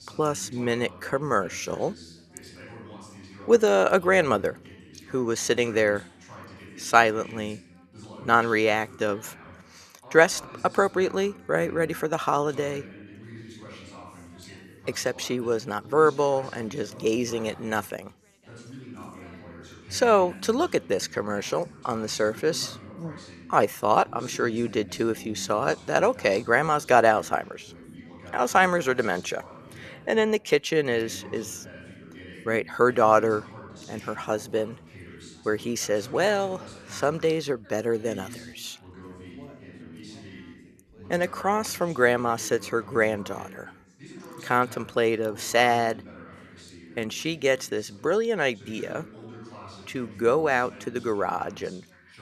plus minute commercial with a, a grandmother who was sitting there silently non-reactive dressed appropriately right ready for the holiday except she was not verbal and just gazing at nothing. So to look at this commercial on the surface I thought I'm sure you did too if you saw it that okay grandma's got alzheimers alzheimers or dementia and in the kitchen is is right her daughter and her husband where he says well some days are better than others and across from grandma sits her granddaughter Contemplative, sad, and she gets this brilliant idea to go out to the garage and